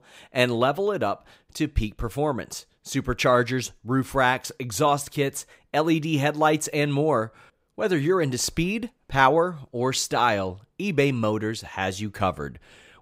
and level it up to peak performance. Superchargers, roof racks, exhaust kits, LED headlights, and more. Whether you're into speed, power, or style, eBay Motors has you covered.